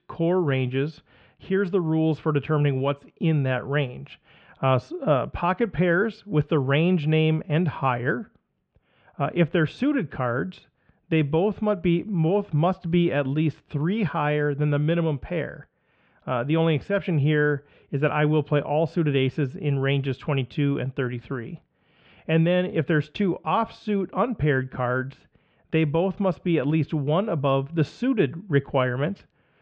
core ranges, here's the rules for determining what's in that range. Uh, so, uh, pocket pairs with the range name and higher. Uh, if they're suited cards, they both, be, both must be at least three higher than the minimum pair. Uh, the only exception here is that I will play all suited aces in ranges 22 and 33. And then if there's two offsuit unpaired cards, they both must be at least one above the suited requirements,